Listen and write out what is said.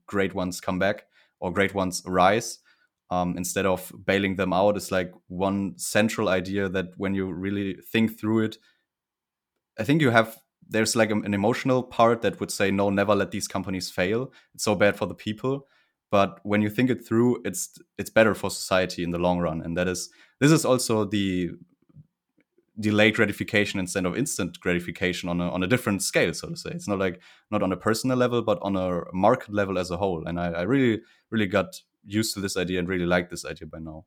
great ones come back or great ones arise um, instead of bailing them out is like one central idea that when you really think through it, I think you have, there's like an emotional part that would say, no, never let these companies fail. It's so bad for the people. But when you think it through, it's, it's better for society in the long run. and that is, this is also the delayed gratification instead of instant gratification on a, on a different scale, so to say. It's not like not on a personal level, but on a market level as a whole. And I, I really, really got used to this idea and really like this idea by now.: